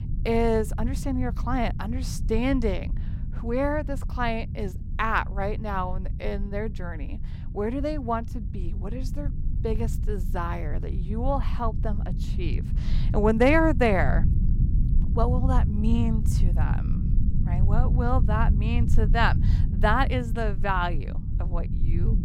is understanding your client, understanding where this client is at right now in, in their journey. Where do they want to be? What is their Biggest desire that you will help them achieve. And when they are there, what will that mean to them? Right? What will that mean to them? That is the value of what you